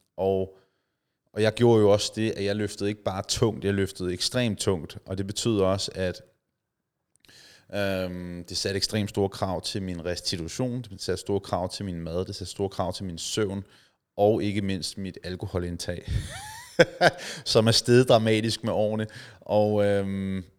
Og, og jeg gjorde jo også det, at jeg løftede ikke bare tungt, jeg løftede ekstremt tungt. Og det betyder også, at øhm, det satte ekstremt store krav til min restitution, det satte store krav til min mad, det satte store krav til min søvn, og ikke mindst mit alkoholindtag, som er steget dramatisk med årene. Og... Øhm,